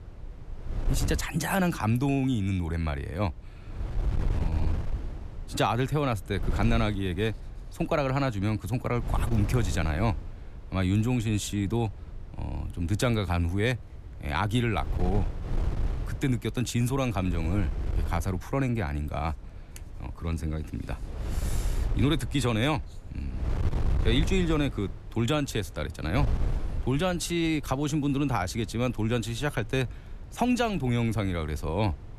진짜 잔잔한 감동이 있는 노래 말이에요. 어, 진짜 아들 태어났을 때그 갓난아기에게 손가락을 하나 주면 그 손가락을 꽉움켜지잖아요 아마 윤종신 씨도 어, 좀 늦장가간 후에 예, 아기를 낳고. 그때 느꼈던 진솔한 감정을 이렇게 가사로 풀어낸 게 아닌가 어, 그런 생각이 듭니다. 이 노래 듣기 전에요. 음, 제가 일주일 전에 그 돌잔치에서 다 했잖아요. 돌잔치 가보신 분들은 다 아시겠지만 돌잔치 시작할 때 성장 동영상이라 그래서